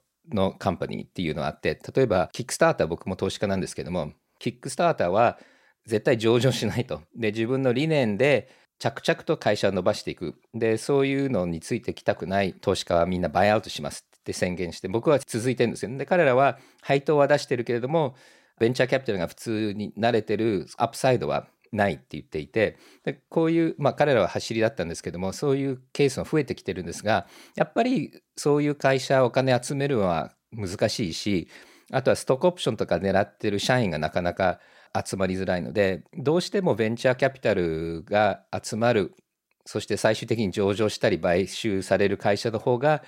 のカンパニーっていうのがあって例えばキックスターター僕も投資家なんですけどもキックスターターは絶対上場しないとで自分の理念で着々と会社を伸ばしていくでそういうのについてきたくない投資家はみんなバイアウトしますって,言って宣言して僕は続いてるんですよで彼らは配当は出してるけれどもベンチャーキャピタルが普通に慣れてるアップサイドはないって言っていてでこういう、まあ、彼らは走りだったんですけどもそういうケースも増えてきてるんですがやっぱりそういう会社お金集めるのは難しいしあとはストックオプションとか狙ってる社員がなかなか集まりづらいのでどうしてもベンチャーキャピタルが集まるそして最終的に上場したり買収される会社の方が